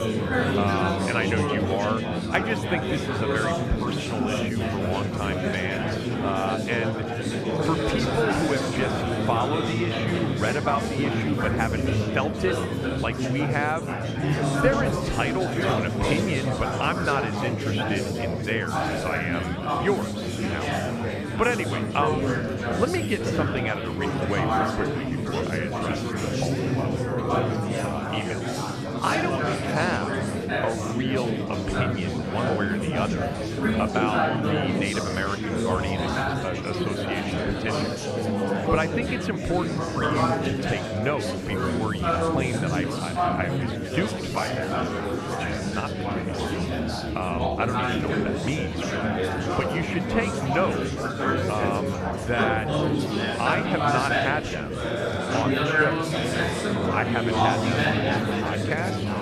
um, and I know you are. I just think this is a very personal issue for longtime fans. Uh, and for people who have just followed the issue, read about the issue, but haven't felt it like we have, they're entitled to an opinion, but I'm not as interested in theirs as I am yours, Alan. But anyway, um, let me get something out of the re- way real quickly before I address the bulk of your uh, email. I don't have a real opinion, one way or the other, about the Native American Guardian Association petition. But I think it's important for you to take note before you claim that I, I, I was duped by them, which is not the case. Um, I don't even know what that means, really. But you should take note um, that I have not had them on the show. I haven't had them on this podcast.